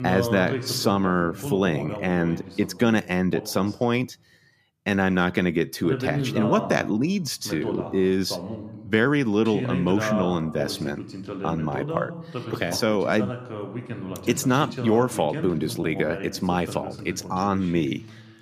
as that summer fling, and it's going to end at some point, and I'm not going to get too attached. And what that leads to is very little emotional investment on my part. Okay. So I it's not your fault bundesliga it's my fault it's on me